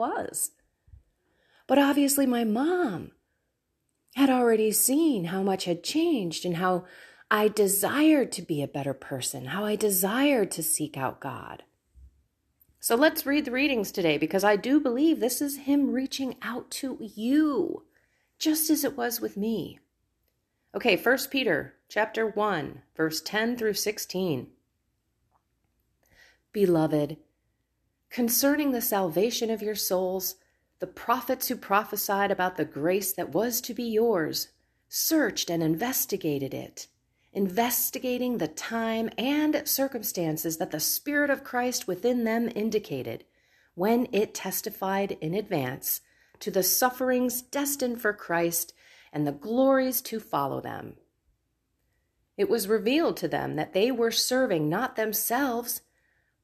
but obviously my mom had already seen how much had changed and how i desired to be a better person how i desired to seek out god. so let's read the readings today because i do believe this is him reaching out to you just as it was with me okay first peter chapter 1 verse 10 through 16. Beloved, concerning the salvation of your souls, the prophets who prophesied about the grace that was to be yours searched and investigated it, investigating the time and circumstances that the Spirit of Christ within them indicated when it testified in advance to the sufferings destined for Christ and the glories to follow them. It was revealed to them that they were serving not themselves.